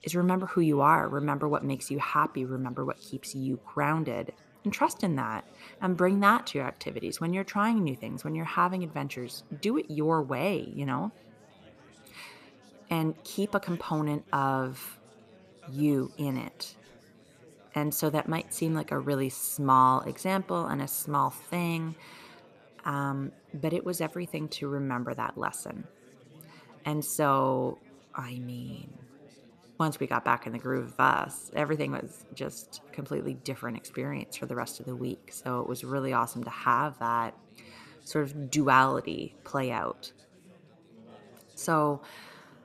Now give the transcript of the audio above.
is remember who you are. Remember what makes you happy. Remember what keeps you grounded and trust in that and bring that to your activities. When you're trying new things, when you're having adventures, do it your way, you know? And keep a component of you in it. And so that might seem like a really small example and a small thing, um, but it was everything to remember that lesson. And so, I mean, once we got back in the groove of us, everything was just a completely different experience for the rest of the week. So it was really awesome to have that sort of duality play out. So,